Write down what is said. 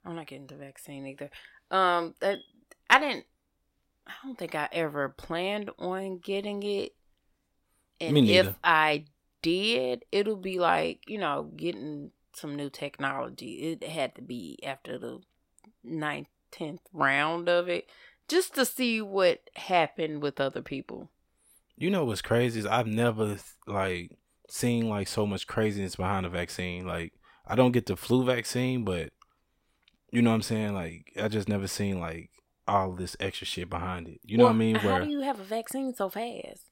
I'm not getting the vaccine either. Um that I, I didn't I don't think I ever planned on getting it. And Me neither. if I did, it'll be like, you know, getting some new technology. It had to be after the ninth, tenth round of it. Just to see what happened with other people. You know what's crazy is I've never like seen like so much craziness behind a vaccine. Like I don't get the flu vaccine but you know what I'm saying? Like I just never seen like all of this extra shit behind it. You well, know what I mean? Where, how do you have a vaccine so fast?